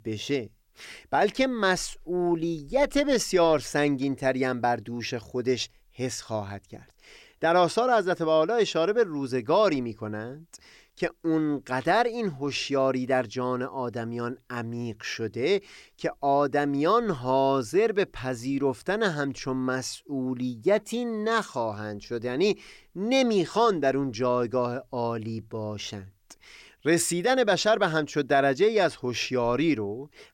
بشه بلکه مسئولیت بسیار سنگینتریم بر دوش خودش حس خواهد کرد در آثار حضرت و اشاره به روزگاری می کنند که اونقدر این هوشیاری در جان آدمیان عمیق شده که آدمیان حاضر به پذیرفتن همچون مسئولیتی نخواهند شد یعنی نمیخوان در اون جایگاه عالی باشند رسیدن بشر به همچو درجه ای از هوشیاری رو